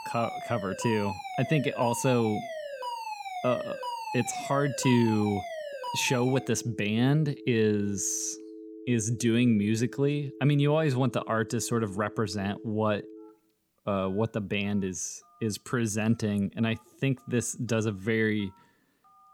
co- cover, too. I think it also, Uh, it's hard to show what this band is is doing musically. I mean, you always want the art to sort of represent what, uh, what the band is, is presenting. And I think this does a very